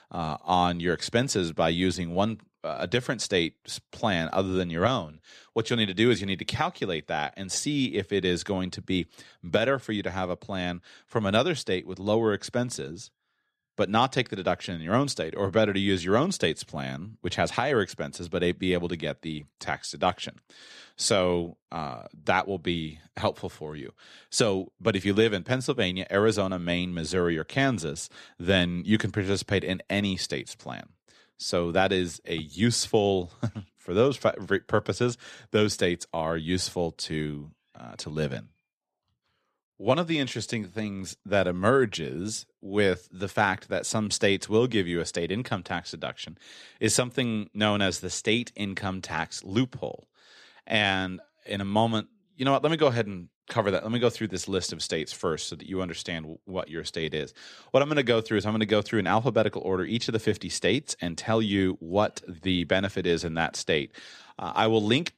on your expenses by using one uh, a different state's plan other than your own. What you'll need to do is you need to calculate that and see if it is going to be better for you to have a plan from another state with lower expenses but not take the deduction in your own state or better to use your own state's plan which has higher expenses but be able to get the tax deduction so uh, that will be helpful for you so but if you live in pennsylvania arizona maine missouri or kansas then you can participate in any state's plan so that is a useful for those purposes those states are useful to uh, to live in one of the interesting things that emerges with the fact that some states will give you a state income tax deduction is something known as the state income tax loophole. And in a moment, you know what? Let me go ahead and cover that. Let me go through this list of states first so that you understand w- what your state is. What I'm going to go through is I'm going to go through in alphabetical order each of the 50 states and tell you what the benefit is in that state. Uh, I will link